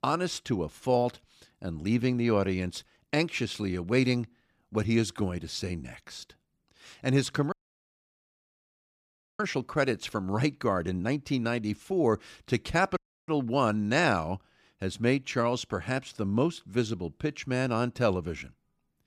honest to a fault, and leaving the audience anxiously awaiting what he is going to say next. And his commercial credits from Right Guard in 1994 to Capital One now has made Charles perhaps the most visible pitchman on television.